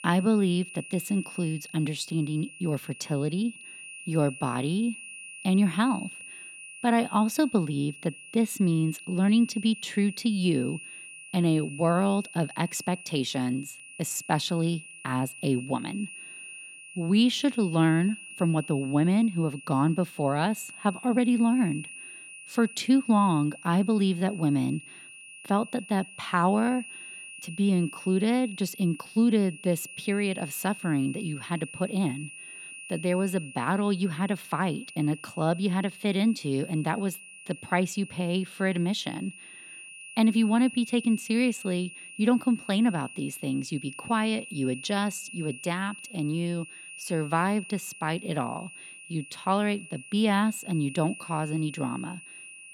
I believe that this includes understanding your fertility, your body, and your health. But I also believe that this means learning to be true to you in a world of expectations, especially as a woman. We should learn from what the women who have gone before us have already learned for too long i believe that women felt that that power to be included just included this period of suffering that you had to put in that there was a battle you had to fight and a club you had to fit into and that was the price you pay for admission and if you want to be taken seriously, you don't complain about these things. You be quiet, you adjust, you adapt, and you survive despite it all. You tolerate the BS and you don't cause any drama.